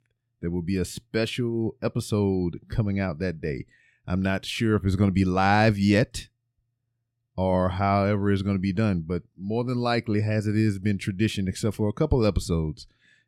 13th. There will be a special episode coming out that day. I'm not sure if it's going to be live yet. Or however it's going to be done. But more than likely, as it is, been tradition, except for a couple of episodes,